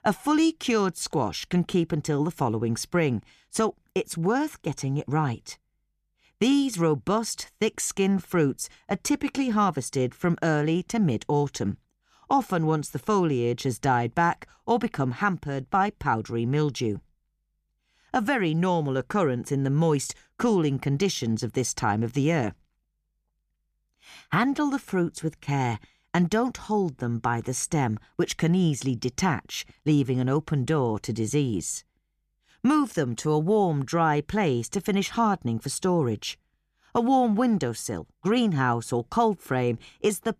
a fully cured squash can keep until the following spring, so it's worth getting it right. These robust, thick skinned fruits are typically harvested from early to mid autumn, often once the foliage has died back or become hampered by powdery mildew. A very normal occurrence in the moist, cooling conditions of this time of the year. Handle the fruits with care. And don't hold them by the stem, which can easily detach, leaving an open door to disease. Move them to a warm, dry place to finish hardening for storage. A warm windowsill, greenhouse, or cold frame is the